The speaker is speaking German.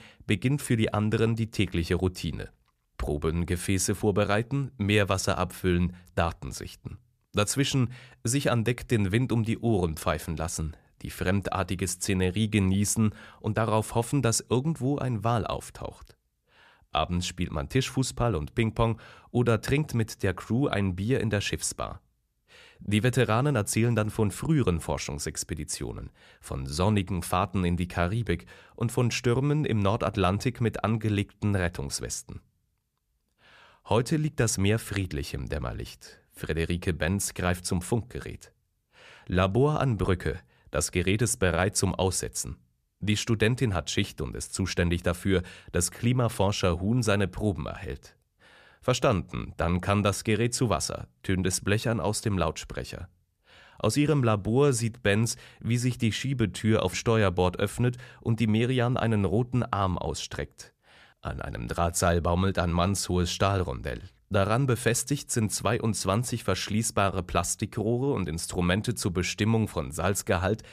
beginnt für die anderen die tägliche Routine. Probengefäße vorbereiten, Meerwasser abfüllen, Daten sichten. Dazwischen sich an Deck den Wind um die Ohren pfeifen lassen, die fremdartige Szenerie genießen und darauf hoffen, dass irgendwo ein Wal auftaucht. Abends spielt man Tischfußball und Pingpong oder trinkt mit der Crew ein Bier in der Schiffsbar. Die Veteranen erzählen dann von früheren Forschungsexpeditionen, von sonnigen Fahrten in die Karibik und von Stürmen im Nordatlantik mit angelegten Rettungswesten. Heute liegt das Meer friedlich im Dämmerlicht. Frederike Benz greift zum Funkgerät. Labor an Brücke. Das Gerät ist bereit zum Aussetzen. Die Studentin hat Schicht und ist zuständig dafür, dass Klimaforscher Huhn seine Proben erhält. Verstanden, dann kann das Gerät zu Wasser, tönt es blechern aus dem Lautsprecher. Aus ihrem Labor sieht Benz, wie sich die Schiebetür auf Steuerbord öffnet und die Merian einen roten Arm ausstreckt. An einem Drahtseil baumelt ein mannshohes Stahlrondell. Daran befestigt sind 22 verschließbare Plastikrohre und Instrumente zur Bestimmung von Salzgehalt,